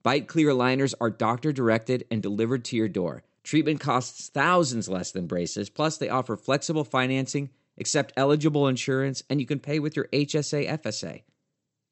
bite clear aligners are doctor directed and delivered to your door treatment costs thousands less than braces plus they offer flexible financing accept eligible insurance and you can pay with your hsa fsa